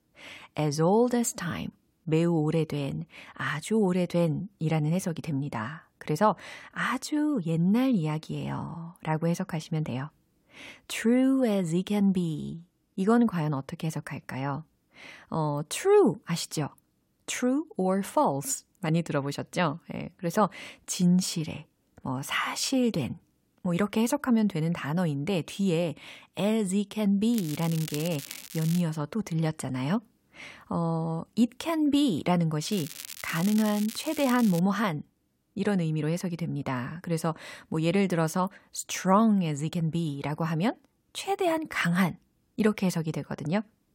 as old as time 매우 오래된, 아주 오래된이라는 해석이 됩니다. 그래서 아주 옛날 이야기예요라고 해석하시면 돼요. True as it can be 이건 과연 어떻게 해석할까요? 어, true 아시죠? true or false 많이 들어보셨죠? 예. 그래서 진실에뭐 사실 된뭐 이렇게 해석하면 되는 단어인데 뒤에 as it can be라는 게 연이어서 또 들렸잖아요. 어, it can be라는 것이 가능한 최대한 모모한 이런 의미로 해석이 됩니다. 그래서 뭐 예를 들어서 strong as it can be라고 하면 최대한 강한 이렇게 해석이 되거든요.